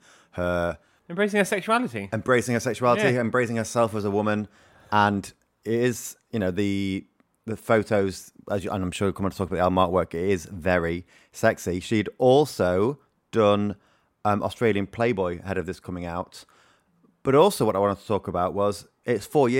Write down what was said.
her embracing her sexuality embracing her sexuality yeah. embracing herself as a woman and it is you know the the photos as you and i'm sure come on to talk about the artwork it is very sexy she'd also done um australian playboy ahead of this coming out but also what I wanted to talk about was it's four